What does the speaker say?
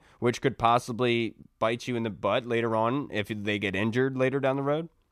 which could possibly bite you in the butt later on if they get injured later down the road?